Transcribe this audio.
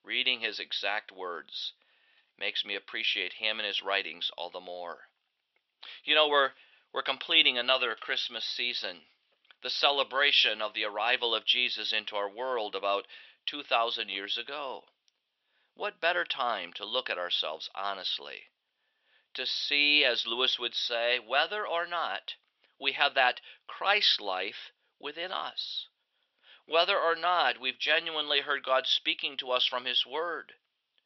reading his exact words, makes me appreciate him and his writings all the more. You know, we're, we're completing another Christmas season, the celebration of the arrival of Jesus into our world about 2,000 years ago. What better time to look at ourselves honestly? To see, as Lewis would say, whether or not we have that Christ life within us. Whether or not we've genuinely heard God speaking to us from His Word,